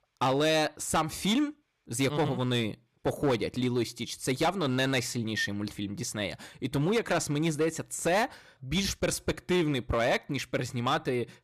Але сам фільм, з якого mm-hmm. вони. Походять і Стіч, це явно не найсильніший мультфільм Діснея, і тому якраз мені здається, це більш перспективний проект, ніж перезнімати